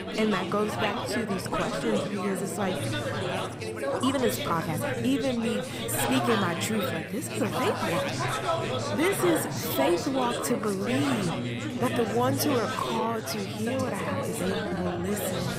And that goes back to these questions because it's like, even this podcast even me speaking my truth like this is a faith walk this is faith walk to believe that the ones who are called to hear what i have to say will listen